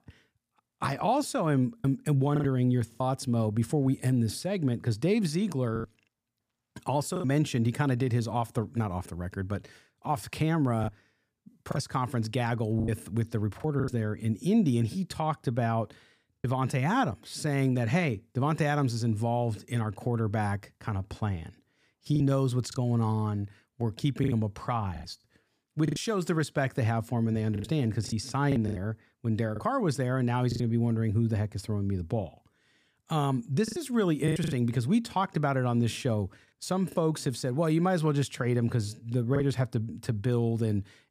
I also am, am wondering your thoughts, Mo, before we end this segment, because Dave Ziegler also mentioned he kind of did his off the not off the record, but off-camera press conference gaggle with with the reporters there in Indy, and he talked about devonte adams saying that hey devonte adams is involved in our quarterback kind of plan he knows what's going on we're keeping him apprised which shows the respect they have for him and they understand because he signed there when derek carr was there and now he's going to be wondering who the heck is throwing me the ball um, this is really interesting because we talked about it on this show. Some folks have said, "Well, you might as well just trade him because the Raiders have to to build and